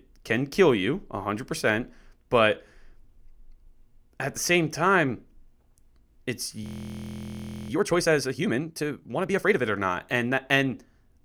can kill you 100% but at the same time it's your choice as a human to want to be afraid of it or not and and